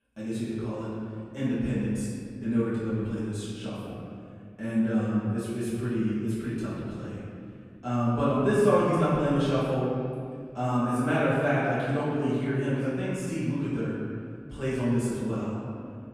I guess you could call it independence in order to be able to play this shuffle. And um it's it's pretty it's pretty tough to play. Um but on this song he's not playing a shuffle. Um, as a matter of fact, like you don't really hear him because I think Steve Lukather plays on this as well,